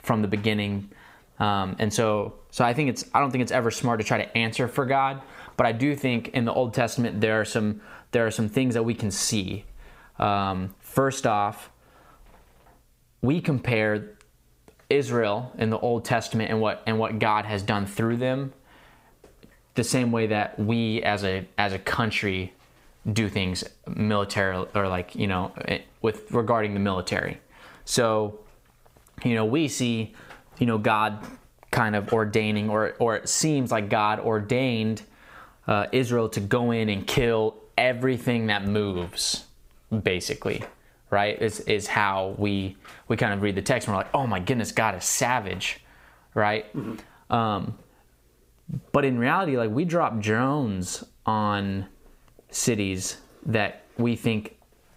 from the beginning. Um, and so, so I think it's I don't think it's ever smart to try to answer for God. But I do think in the Old Testament there are some there are some things that we can see. Um, first off, we compare Israel in the Old Testament and what and what God has done through them." The same way that we as a as a country do things militarily or like, you know, with regarding the military. So, you know, we see, you know, God kind of ordaining or or it seems like God ordained uh, Israel to go in and kill everything that moves, basically, right? Is is how we we kind of read the text and we're like, oh my goodness, God is savage, right? Um but in reality, like we drop drones on cities that we think